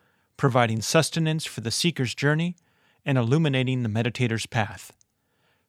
providing sustenance for the seeker's journey, and illuminating the meditator's path.